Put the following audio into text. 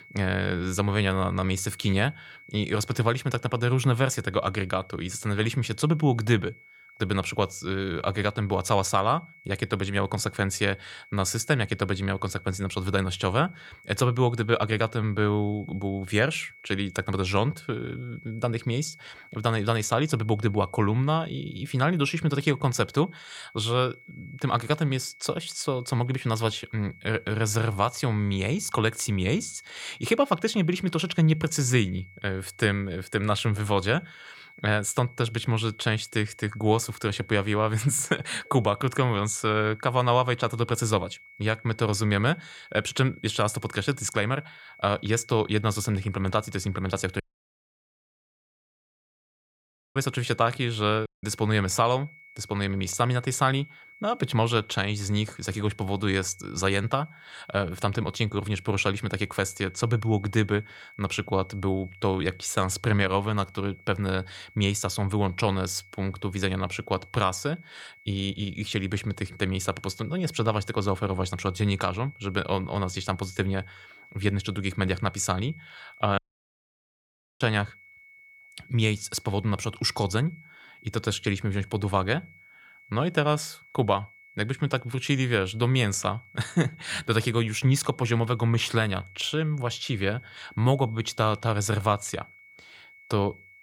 zamówienia na, na miejsce w kinie i rozpatrywaliśmy tak naprawdę różne różne wersje tego agregatu i zastanawialiśmy się, co by było, gdyby Gdyby na przykład agregatem była cała sala, jakie to będzie miało konsekwencje na system, jakie to będzie miało konsekwencje na przykład wydajnościowe. Co by było, gdyby agregatem był, był wiersz, czyli tak naprawdę rząd danych miejsc w danej, w danej sali? Co by było, gdyby była kolumna? I, I finalnie doszliśmy do takiego konceptu, że tym agregatem jest coś, co, co moglibyśmy nazwać rezerwacją miejsc, kolekcji miejsc. I chyba faktycznie byliśmy troszeczkę nieprecyzyjni w tym, w tym naszym wywodzie. Stąd też być może część tych, tych głosów, które się pojawiła, więc Kuba, krótko mówiąc, kawa na ławę i trzeba to doprecyzować. Jak my to rozumiemy, przy czym jeszcze raz to podkreślę, disclaimer, jest to jedna z dostępnych implementacji, to jest implementacja, o której startowy jest oczywiście taki, że dysponujemy salą dysponujemy miejscami na tej sali, no a być może część z nich z jakiegoś powodu jest zajęta. W tamtym odcinku również poruszaliśmy takie kwestie, co by było, gdyby na przykład był to jakiś sens premierowy, na który pewne miejsca są wyłączone z punktu widzenia na przykład prasy i, i, i chcielibyśmy tych, te miejsca po prostu no nie sprzedawać, tylko zaoferować na przykład dziennikarzom, żeby on, o nas gdzieś tam pozytywnie w jednych czy drugich mediach napisali. wyłączeniach Miejsc z powodu na przykład uszkodzeń i to też chcieliśmy wziąć pod uwagę. No i teraz Kuba, jakbyśmy tak wrócili, wiesz, do mięsa do takiego już niskopoziomowego myślenia, czym właściwie mogłaby być ta, ta rezerwacja, to